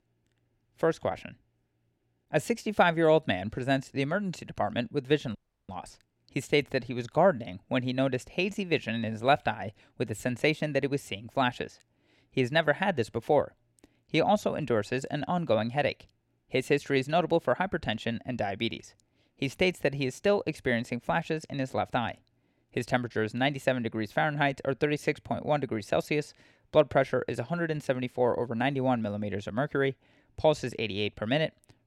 First question A 65 year old man presents the emergency department with vision loss. He states that he was gardening when he noticed hazy vision in his left eye with the sensation that he was seeing flashes. He has never had this before. He also endorses an ongoing headache. His history is notable for hypertension and diabetes. He states that he is still experiencing flashes in his left eye. His temperature is 97 degrees Fahrenheit or 36.1 degrees Celsius, blood pressure is 174 over 91 millimeters of mercury, pulse is 88 per minute,